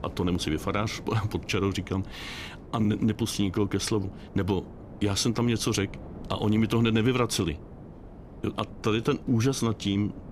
a to nemusí vyfarář, pod čarou říkám, a ne- nepustí nikoho ke slovu. Nebo já jsem tam něco řekl a oni mi to hned nevyvracili. A tady ten úžas nad tím,